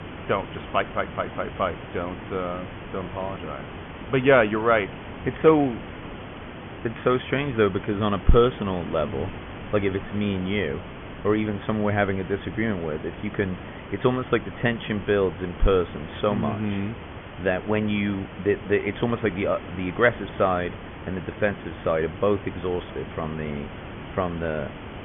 don't just fight, fight, fight, fight, fight. Don't, uh, don't apologize. But yeah, you're right. It's so, it's so strange though because on a personal level, mm-hmm. like if it's me and you, or even someone we're having a disagreement with if you can it's almost like the tension builds in person so much mm-hmm. that when you the, the, it's almost like the, uh, the aggressive side and the defensive side are both exhausted from the from the